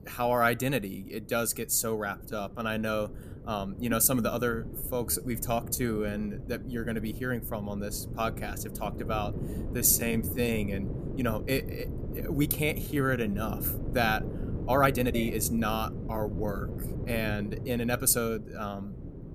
um, how our identity it does get so wrapped up. And I know um, you know some of the other folks that we've talked to, and that you're going to be hearing from on this podcast have talked about the same thing. And you know, it, it, it we can't hear it enough that our identity yeah. is not our work. And in an episode. Um,